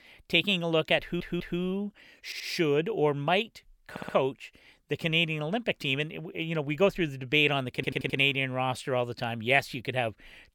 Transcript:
taking a look at who should or might coach. The Canadian Olympic team. And, you know, we go through the debate on the Canadian roster all the time. Yes, you could have